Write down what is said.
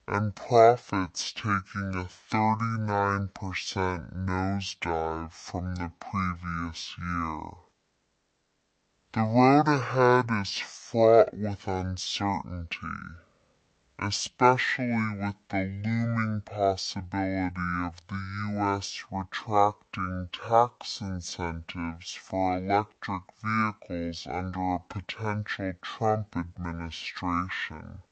and profits taking a 39% nosedive from the previous year. The road ahead is fraught with uncertainty, especially with the looming possibility of the U.S. retracting tax incentives for electric vehicles under a potential Trump administration.